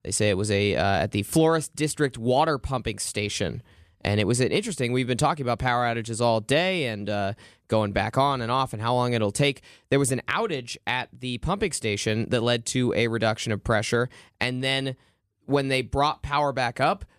They say it was a uh, at the Florist District water pumping station, and it was an interesting. We've been talking about power outages all day and uh, going back on and off, and how long it'll take. There was an outage at the pumping station that led to a reduction of pressure, and then. When they brought power back up,